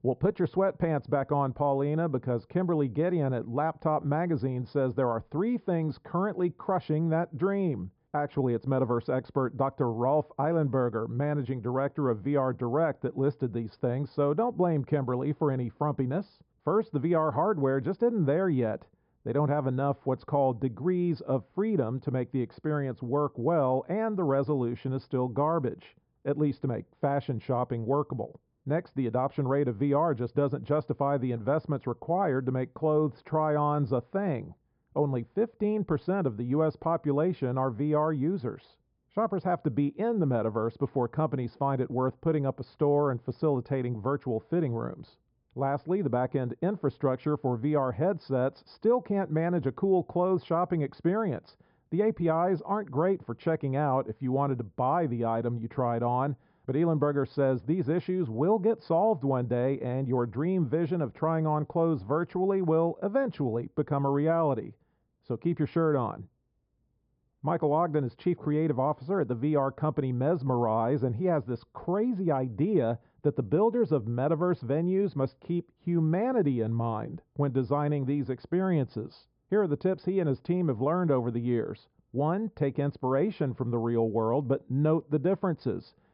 Well, put your sweatpants back on, Paulina, because Kimberly Gideon at Laptop Magazine says there are three things currently crushing that dream. Actually, it's metaverse expert Dr. Rolf Eilenberger, managing director of VR Direct, that listed these things, so don't blame Kimberly for any frumpiness. First, the VR hardware just isn't there yet. They don't have enough what's called degrees of freedom to make the experience work well, and the resolution is still garbage, at least to make fashion shopping workable. Next, the adoption rate of VR just doesn't justify the investments required to make clothes try ons a thing. Only 15% of the US population are VR users. Shoppers have to be in the metaverse before companies find it worth putting up a store and facilitating virtual fitting rooms. Lastly, the back end infrastructure for VR headsets still can't manage a cool clothes shopping experience. The APIs aren't great for checking out if you wanted to buy the item you tried on. But Ehlenberger says these issues will get solved one day, and your dream vision of trying on clothes virtually will eventually become a reality. So keep your shirt on. Michael Ogden is Chief Creative Officer at the VR company Mesmerize, and he has this crazy idea that the builders of metaverse venues must keep humanity in mind when designing these experiences. Here are the tips he and his team have learned over the years. One, take inspiration from the real world, but note the differences.